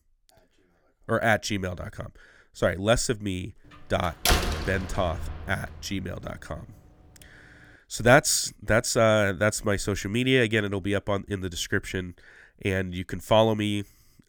or at gmail.com. Sorry, lessofme bentoth at gmail.com so that's that's uh that's my social media again it'll be up on in the description and you can follow me